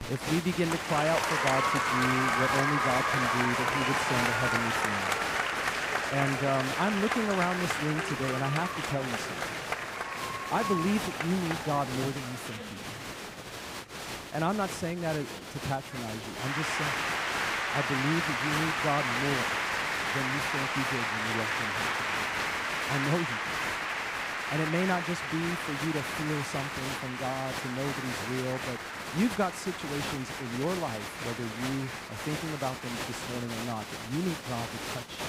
if we begin to cry out for God to do what only God can do, that He would send a heavenly flame. And um, I'm looking around this room today and I have to tell you something. I believe that you need God more than you think you do. And I'm not saying that to patronize you. I'm just saying, I believe that you need God more than you think you did when you walked in here today. I know you do. And it may not just be for you to feel something from God, to know that He's real, but you've got situations in your life, whether you are thinking about them this morning or not, that you need God to touch